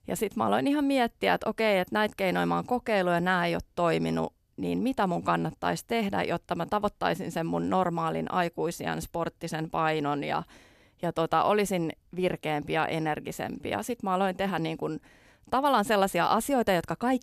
Ja sitten mä aloin ihan miettiä, että okei, että näitä keinoja mä kokeilu ja nämä ei ole toiminut, niin mitä mun kannattaisi tehdä, jotta mä tavoittaisin sen mun normaalin aikuisian sporttisen painon ja, ja tota, olisin virkeämpi ja energisempi. sitten mä aloin tehdä niin Tavallaan sellaisia asioita, jotka